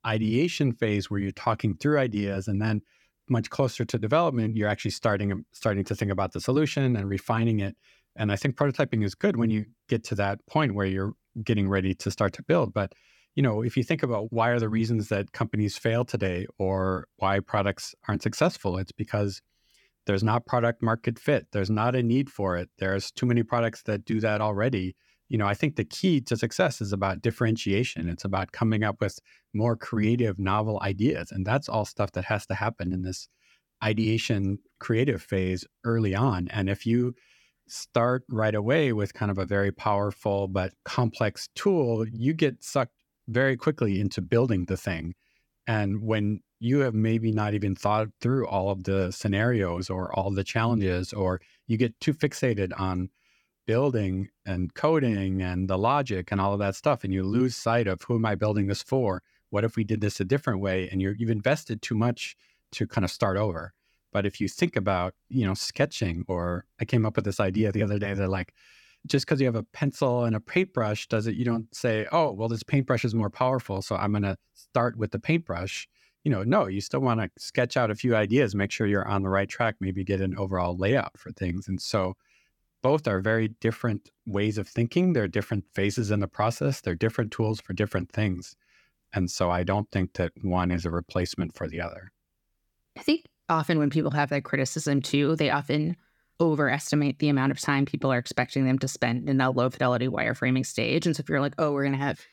ideation phase where you're talking through ideas and then much closer to development you're actually starting starting to think about the solution and refining it and i think prototyping is good when you get to that point where you're getting ready to start to build but you know if you think about why are the reasons that companies fail today or why products aren't successful it's because there's not product market fit there's not a need for it there's too many products that do that already you know, I think the key to success is about differentiation. It's about coming up with more creative, novel ideas. And that's all stuff that has to happen in this ideation creative phase early on. And if you start right away with kind of a very powerful but complex tool, you get sucked very quickly into building the thing. And when you have maybe not even thought through all of the scenarios or all the challenges, or you get too fixated on, Building and coding and the logic and all of that stuff. And you lose sight of who am I building this for? What if we did this a different way? And you're, you've invested too much to kind of start over. But if you think about, you know, sketching, or I came up with this idea the other day, they're like, just because you have a pencil and a paintbrush, does it, you don't say, oh, well, this paintbrush is more powerful. So I'm going to start with the paintbrush. You know, no, you still want to sketch out a few ideas, make sure you're on the right track, maybe get an overall layout for things. And so, both are very different ways of thinking. There are different phases in the process. They're different tools for different things. And so I don't think that one is a replacement for the other. I think often when people have that criticism too, they often overestimate the amount of time people are expecting them to spend in that low fidelity wireframing stage. And so if you're like, oh, we're going to have